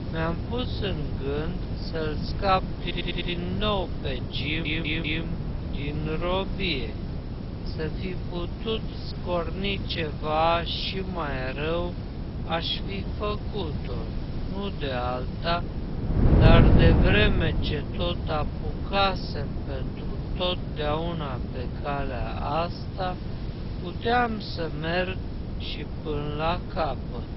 mi-am pus în gând să-l scap din nou pe Jim din robie, să fi putut scorni ceva și mai rău aș fi făcut-o, nu de alta, dar de vreme ce tot apucasem pentru totdeauna pe calea asta, puteam să merg și până la